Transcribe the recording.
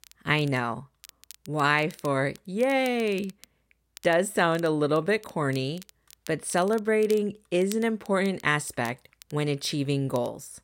I know Y for YAY does sound a little bit corny, but celebrating is an important aspect when achieving goals.